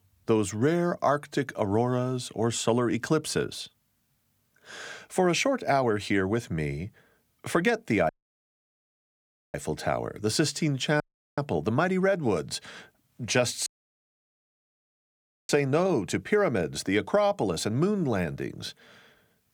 those rare Arctic auroras or solar eclipses? For a short hour here with me, forget the Eiffel Tower, the Sistine Chapel, the mighty redwoods. Just say no to pyramids, the Acropolis, and moon landings.